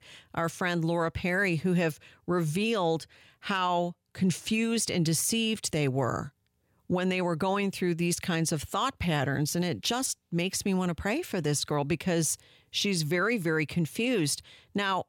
our friend Laura Perry who have revealed how confused and deceived they were when they were going through these kinds of thought patterns. And it just makes me want to pray for this girl because. She's very, very confused. Now,